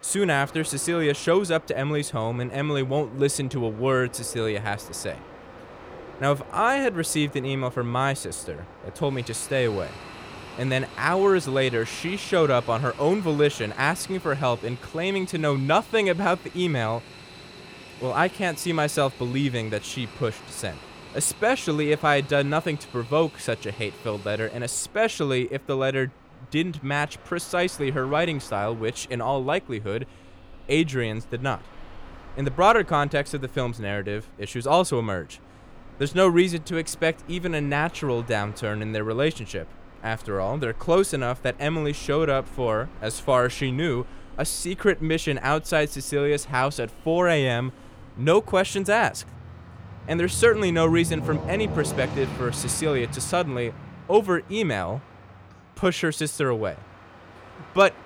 Soon after, Cecilia shows up to Emily's home and Emily won't listen to a word Cecilia has to say. Now, if I had received an email from my sister that told me to stay away, and then hours later she showed up on her own volition asking for help and claiming to know nothing about the email, well, I can't see myself believing that she pushed send. Especially if I had done nothing to provoke such a hate filled letter, and especially if the letter didn't match precisely her writing style, which, in all likelihood, Adrian's did not. In the broader context of the film's narrative, issues also emerge. There's no reason to expect even a natural downturn in their relationship. After all, they're close enough that Emily showed up for, as far as she knew, a secret mission outside Cecilia's house at 4 a.m. No questions asked, and there's certainly no reason from any perspective for Cecilia to suddenly, over email, push her sister away. But